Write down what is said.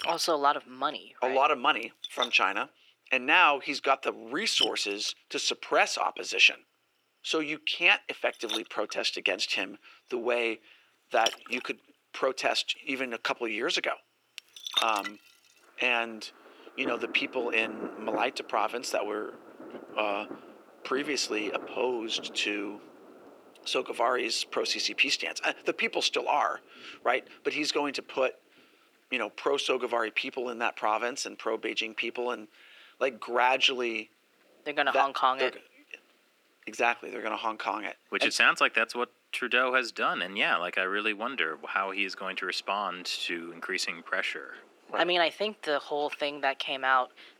also a lot of money, a right? lot of money from China. And now he's got the resources to suppress opposition. So you can't effectively protest against him the way that you could protest even a couple of years ago. Um, and, you know, the people in Malaita province that were. Uh, previously opposed to so pro ccp stance the people still are right but he's going to put you know pro so people in that province and pro beijing people and like gradually they're going to hong kong it exactly they're going to hong kong it which and, it sounds like that's what trudeau has done and yeah like i really wonder how he is going to respond to increasing pressure right. i mean i think the whole thing that came out